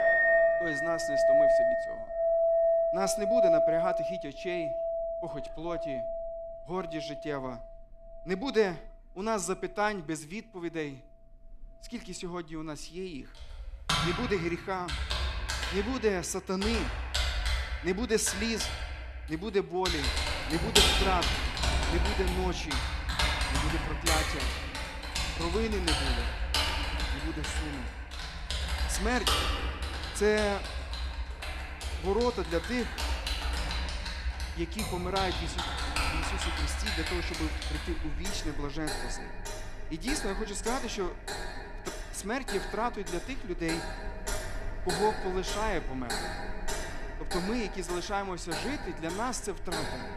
хто із нас не стомився від цього. Нас не буде напрягати хіть очей похоть плоті, гордість життєва. не буде у нас запитань без відповідей, скільки сьогодні у нас є їх. Не буде гріха, не буде сатани, не буде сліз, не буде болі, не буде втрат, не буде ночі, не буде прокляття, провини не буде. Не буде суму. Смерть це ворота для тих, які помирають в Ісусі Христі, для того, щоб прийти у вічне блаженство з Ним. І дійсно, я хочу сказати, що смерть є втратою для тих людей, кого полишає померлий. Тобто, ми, які залишаємося жити, для нас це втрата,